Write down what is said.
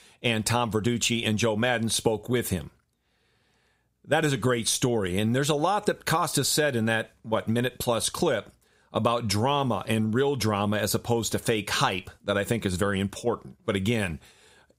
and Tom Verducci and Joe Madden spoke with him. That is a great story. And there's a lot that Costas said in that, what, minute plus clip. About drama and real drama as opposed to fake hype, that I think is very important. But again,